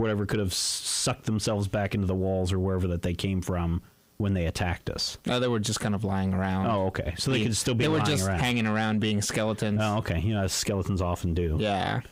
could have sucked themselves back into the walls or wherever that they came from when they attacked us, oh, they were just kind of lying around, oh okay, so the, they could still be they lying were just around. hanging around being skeletons, oh okay, you know, as skeletons often do, yeah.